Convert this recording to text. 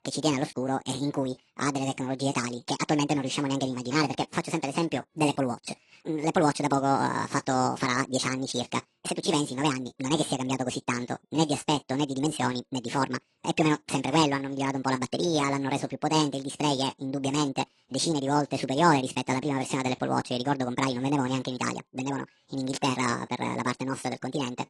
che ci tiene all'oscuro e in cui ha delle tecnologie tali che attualmente non riusciamo neanche ad immaginare, perché faccio sempre l'esempio dell'Apple Watch. L'Apple Watch da poco uh, fatto, farà 10 anni circa se tu ci pensi in nove anni non è che sia cambiato così tanto né di aspetto né di dimensioni né di forma è più o meno sempre quello hanno migliorato un po' la batteria l'hanno reso più potente il display è indubbiamente decine di volte superiore rispetto alla prima versione dell'Apple Watch che ricordo comprai non vendevano neanche in Italia vendevano in Inghilterra per la parte nostra del continente